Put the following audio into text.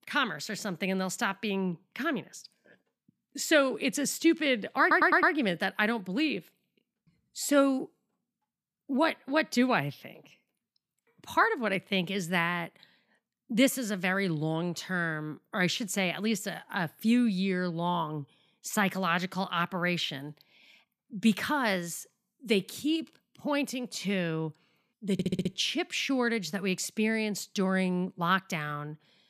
commerce or something and they'll stop being communist so it's a stupid argument that i don't believe so what what do i think part of what i think is that this is a very long term or i should say at least a, a few year long Psychological operation because they keep pointing to the chip shortage that we experienced during lockdown